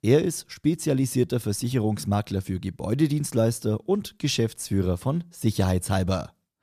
Er ist spezialisierter Versicherungsmakler für Gebäudedienstleister und Geschäftsführer von Sicherheitshalber.